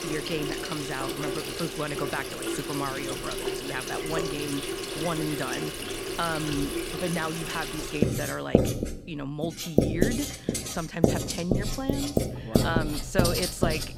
your game that comes out. Remember, if we want to go back to like Super Mario Brothers, you have that one game, one and done. Um, but now you have these games that are like. You know, multi yeared, sometimes have 10 year plans. Wow. Um, so it's like,